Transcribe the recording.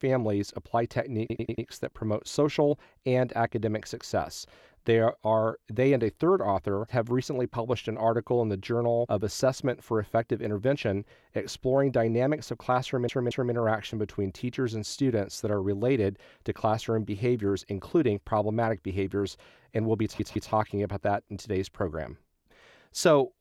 families apply techniques that promote social and academic success. They, are, they and a third author have recently published an article in the Journal of Assessment for Effective Intervention exploring dynamics of classroom interaction between teachers and students that are related to classroom behaviors, including problematic behaviors. And we'll be talking about that in today's program. So,